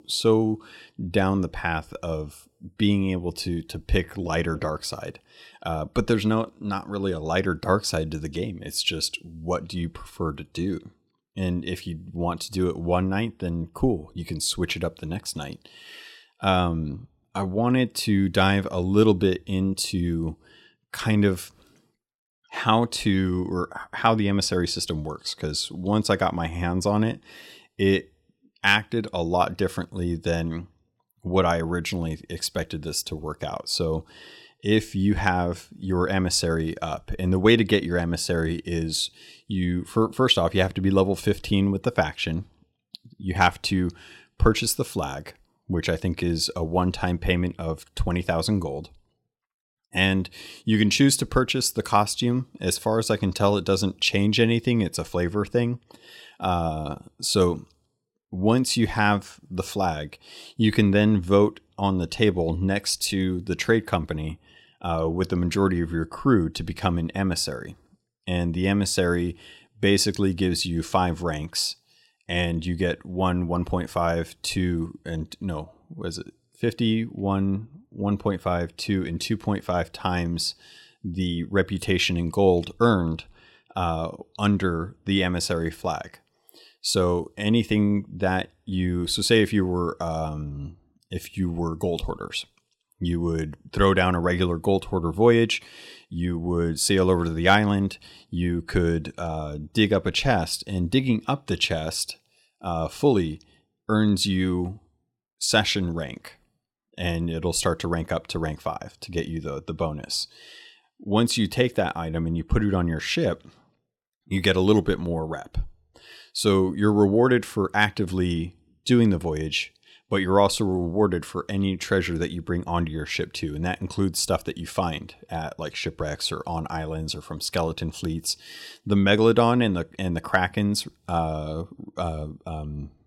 so down the path of being able to to pick lighter dark side. Uh, but there's no not really a lighter dark side to the game. It's just what do you prefer to do? And if you want to do it one night, then cool. You can switch it up the next night. Um, I wanted to dive a little bit into kind of how to or how the emissary system works, because once I got my hands on it, it acted a lot differently than what I originally expected this to work out. So, if you have your emissary up, and the way to get your emissary is you, for, first off, you have to be level 15 with the faction. You have to purchase the flag, which I think is a one time payment of 20,000 gold. And you can choose to purchase the costume. As far as I can tell, it doesn't change anything, it's a flavor thing. Uh, so, once you have the flag, you can then vote on the table next to the trade company uh, with the majority of your crew to become an emissary. And the emissary basically gives you five ranks and you get one 1.52, and no, was it 51, 1.5,2 and 2.5 times the reputation in gold earned uh, under the emissary flag so anything that you so say if you were um, if you were gold hoarders you would throw down a regular gold hoarder voyage you would sail over to the island you could uh, dig up a chest and digging up the chest uh, fully earns you session rank and it'll start to rank up to rank five to get you the, the bonus once you take that item and you put it on your ship you get a little bit more rep so you're rewarded for actively doing the voyage, but you're also rewarded for any treasure that you bring onto your ship too, and that includes stuff that you find at like shipwrecks or on islands or from skeleton fleets. The megalodon and the and the krakens uh, uh, um,